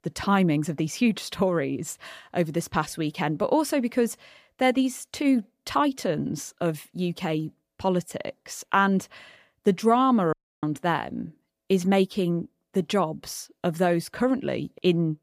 the timings of these huge stories over this past weekend, but also because they're these two titans of UK politics, and the drama around them is making the jobs of those currently in